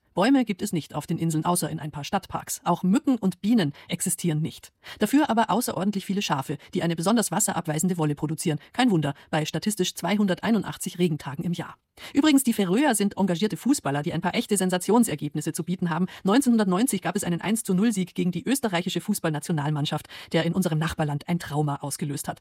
Bäume gibt es nicht auf den Inseln, außer in ein paar Stadtparks. Auch Mücken und Bienen existieren nicht. Dafür aber außerordentlich viele Schafe, die eine besonders wasserabweisende Wolle produzieren. Kein Wunder, bei statistisch 281 Regentagen im Jahr. Übrigens die Färöer sind engagierte Fußballer, die ein paar echte Sensationsergebnisse zu bieten haben. 1990 gab es einen eins zu null Sieg gegen die österreichische Fußballnationalmannschaft, der in unserem Nachbarland ein Trauma ausgelöst hat.